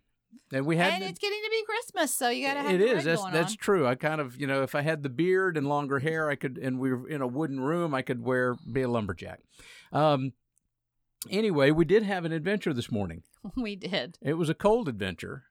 And we had and it's to, getting to be Christmas, so you got to have it is. That's, that's true. I kind of, you know, if I had the beard and longer hair, I could, and we were in a wooden room, I could wear, be a lumberjack. um Anyway, we did have an adventure this morning. We did. It was a cold adventure.